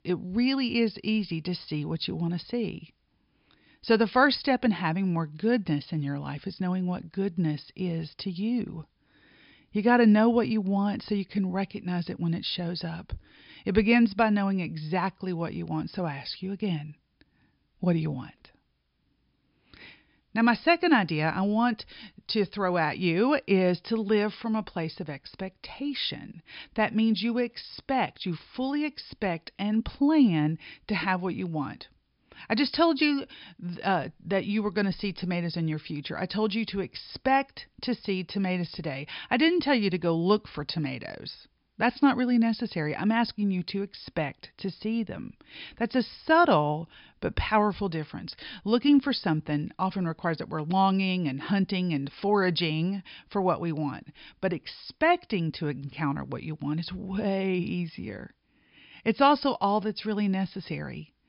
it really is easy to see what you want to see. So the first step in having more goodness in your life is knowing what goodness is to you. You got to know what you want so you can recognize it when it shows up. It begins by knowing exactly what you want. So I ask you again, what do you want? Now my second idea, I want to throw at you is to live from a place of expectation. That means you expect, you fully expect and plan to have what you want. I just told you uh, that you were going to see tomatoes in your future. I told you to expect to see tomatoes today. I didn't tell you to go look for tomatoes. That's not really necessary. I'm asking you to expect to see them. That's a subtle but powerful difference. Looking for something often requires that we're longing and hunting and foraging for what we want, but expecting to encounter what you want is way easier. It's also all that's really necessary.